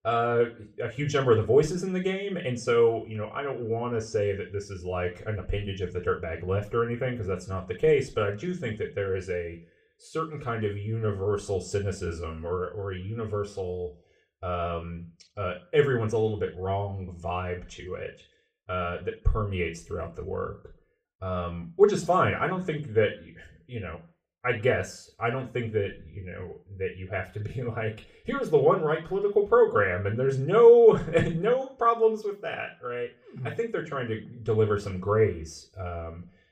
a huge number of the voices in the game, and so you know I don't want to say that this is like an appendage of the Dirtbag Left or anything because that's not the case, but I do think that there is a certain kind of universal cynicism or or a universal um, uh, everyone's a little bit wrong vibe to it. Uh, that permeates throughout the work, um, which is fine. I don't think that y- you know. I guess I don't think that you know that you have to be like here is the one right political program, and there's no no problems with that, right? Mm-hmm. I think they're trying to deliver some grays, um,